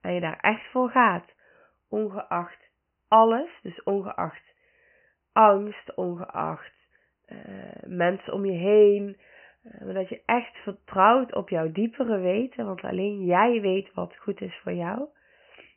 en je daar echt voor gaat, ongeacht alles, dus ongeacht angst, ongeacht. Uh, mensen om je heen, uh, maar dat je echt vertrouwt op jouw diepere weten, want alleen jij weet wat goed is voor jou.